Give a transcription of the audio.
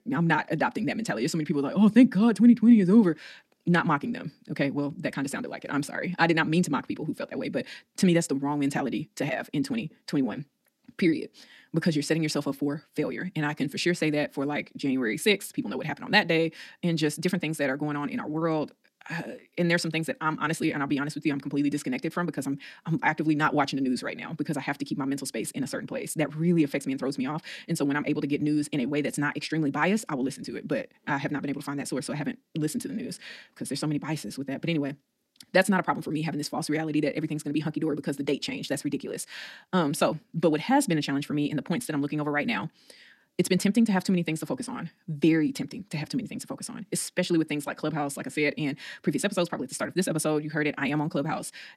i'm not adopting that mentality there's so many people like oh thank god 2020 is over not mocking them Okay, well, that kind of sounded like it. I'm sorry. I did not mean to mock people who felt that way, but to me, that's the wrong mentality to have in 2021, period. Because you're setting yourself up for failure. And I can for sure say that for like January 6th, people know what happened on that day, and just different things that are going on in our world. Uh, and there's some things that I'm honestly and I'll be honest with you I'm completely disconnected from because I'm I'm actively not watching the news right now because I have to keep my mental space in a certain place that really affects me and throws me off and so when I'm able to get news in a way that's not extremely biased I will listen to it but I have not been able to find that source so I haven't listened to the news because there's so many biases with that but anyway that's not a problem for me having this false reality that everything's gonna be hunky dory because the date changed. That's ridiculous. Um, so, but what has been a challenge for me in the points that I'm looking over right now, it's been tempting to have too many things to focus on very tempting to have too many things to focus on, especially with things like Clubhouse. Like I said in previous episodes, probably at the start of this episode, you heard it, I am on Clubhouse.